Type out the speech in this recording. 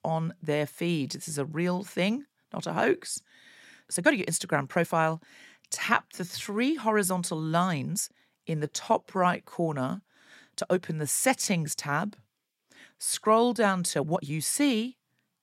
on their feed. This is a real thing, not a hoax. So go to your Instagram profile, tap the three horizontal lines in the top right corner to open the settings tab, scroll down to what you see.